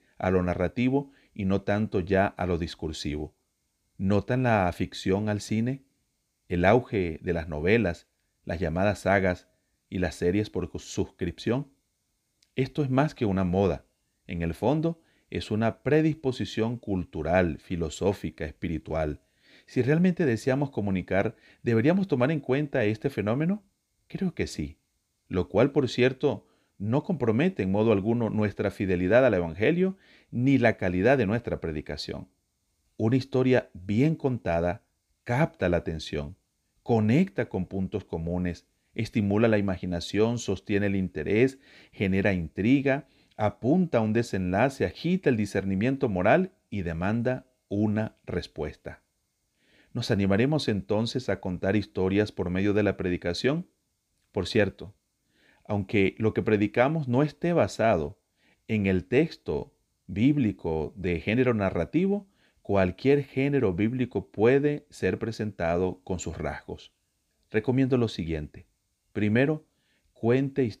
a lo narrativo y no tanto ya a lo discursivo. ¿Notan la afición al cine? ¿El auge de las novelas, las llamadas sagas y las series por suscripción? Esto es más que una moda. En el fondo, es una predisposición cultural, filosófica, espiritual. Si realmente deseamos comunicar, ¿deberíamos tomar en cuenta este fenómeno? Creo que sí. Lo cual, por cierto, no compromete en modo alguno nuestra fidelidad al Evangelio ni la calidad de nuestra predicación. Una historia bien contada capta la atención, conecta con puntos comunes, estimula la imaginación, sostiene el interés, genera intriga apunta a un desenlace, agita el discernimiento moral y demanda una respuesta. ¿Nos animaremos entonces a contar historias por medio de la predicación? Por cierto, aunque lo que predicamos no esté basado en el texto bíblico de género narrativo, cualquier género bíblico puede ser presentado con sus rasgos. Recomiendo lo siguiente. Primero, cuente